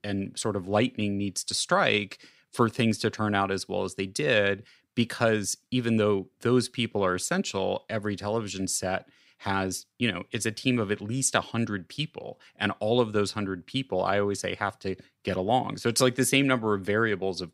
and sort of lightning needs to strike for things to turn out as well as they did. Because even though those people are essential, every television set has, you know, it's a team of at least 100 people. And all of those 100 people, I always say, have to get along. So it's like the same number of variables of